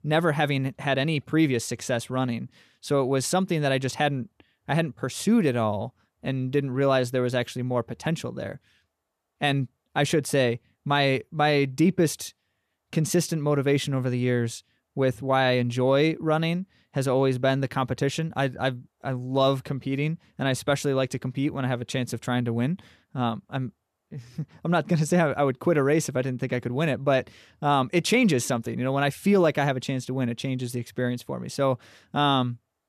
never having had any previous success running. So it was something that I just hadn't I hadn't pursued at all. And didn't realize there was actually more potential there, and I should say my my deepest consistent motivation over the years with why I enjoy running has always been the competition. I I I love competing, and I especially like to compete when I have a chance of trying to win. Um, I'm I'm not going to say I would quit a race if I didn't think I could win it, but um, it changes something. You know, when I feel like I have a chance to win, it changes the experience for me. So. Um,